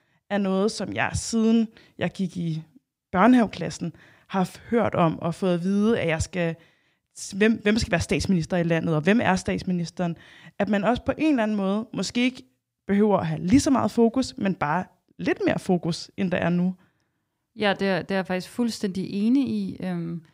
er noget, som jeg siden jeg gik i børnehaveklassen har hørt om og fået at vide, at jeg skal, hvem hvem skal være statsminister i landet, og hvem er statsministeren, at man også på en eller anden måde måske ikke behøver at have lige så meget fokus, men bare lidt mere fokus end der er nu. Ja, det er, det er jeg faktisk fuldstændig enig i.